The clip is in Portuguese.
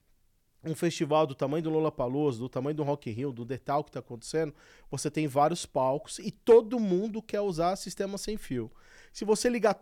Um festival do tamanho do Lollapalooza, do tamanho do Rock Hill, do detalhe que está acontecendo, você tem vários palcos e todo mundo quer usar sistema sem fio. Se você ligar